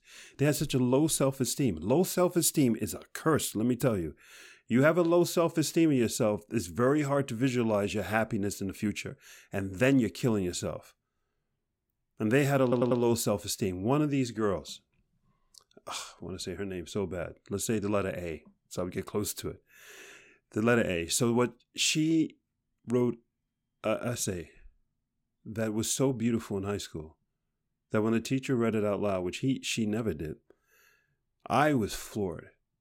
They had such a low self esteem. Low self esteem is a curse, let me tell you. You have a low self esteem of yourself, it's very hard to visualize your happiness in the future, and then you're killing yourself. And they had a low self esteem. One of these girls, ugh, I want to say her name so bad. Let's say the letter A, so i would get close to it. The letter A. So what she wrote, a essay that was so beautiful in high school that when the teacher read it out loud, which he she never did, I was floored.